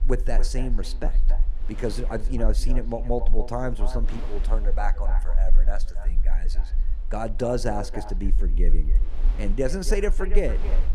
with that same respect, because I've you know I've seen it m- multiple times where some people will turn their back on them forever, and that's the thing, guys. Is God does ask us to be forgiving, and doesn't say to forget,